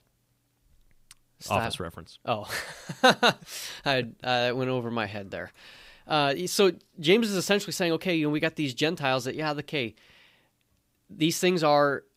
It's Office that. reference. Oh, I uh, it went over my head there. Uh, so James is essentially saying, "Okay, you know, we got these Gentiles. That yeah, the okay, K. These things are